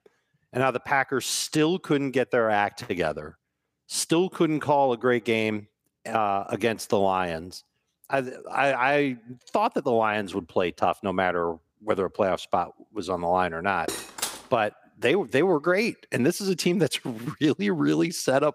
and how the Packers still couldn't get their act together, still couldn't call a great game uh, against the Lions. I, I thought that the Lions would play tough no matter whether a playoff spot was on the line or not, but they, they were great. And this is a team that's really, really set